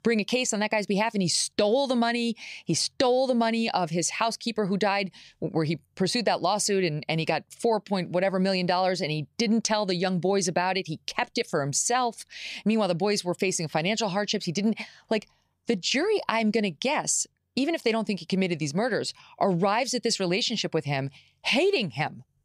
bring a case on that guy's behalf and he stole the money he stole the money of his housekeeper who died where he pursued that lawsuit and, and he got four point whatever million dollars and he didn't tell the young boys about it he kept it for himself meanwhile the boys were facing financial hardships he didn't like the jury i'm gonna guess even if they don't think he committed these murders arrives at this relationship with him hating him